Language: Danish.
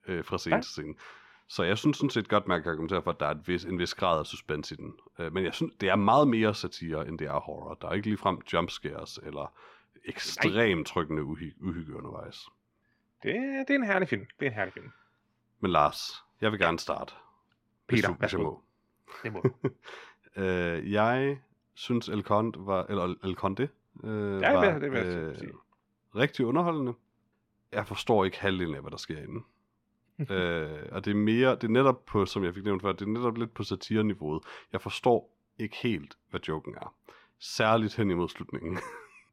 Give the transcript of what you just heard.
øh, fra scene ja. til scene. Så jeg synes sådan set godt, man kan argumentere for, at der er en vis, en vis grad af suspense i den. Øh, men jeg synes, det er meget mere satire, end det er horror. Der er ikke ligefrem jumpscares eller ekstremt Nej. trykkende uhy- uhy- uhygge undervejs. Det, er en herlig film. Det er en herlig film. Men Lars, jeg vil gerne starte. Peter, du, su- jeg Det må uh, Jeg synes, El Conte var... Eller El Conte, uh, Tej, det, var, Rigtig underholdende. Jeg forstår ikke halvdelen af, hvad der sker inde. Mm-hmm. Uh, og det er mere... Det er netop på, som jeg fik nævnt før, det er netop lidt på satireniveauet. Jeg forstår ikke helt, hvad joken er. Særligt hen imod slutningen.